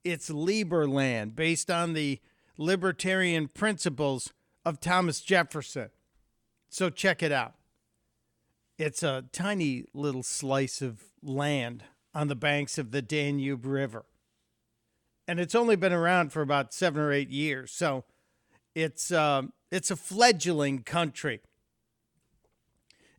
It's Lieberland based on the libertarian principles. Of Thomas Jefferson, so check it out. It's a tiny little slice of land on the banks of the Danube River, and it's only been around for about seven or eight years. So, it's uh, it's a fledgling country,